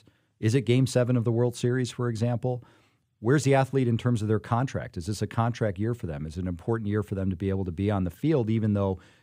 Is it game seven of the World Series, for example? where's the athlete in terms of their contract is this a contract year for them is it an important year for them to be able to be on the field even though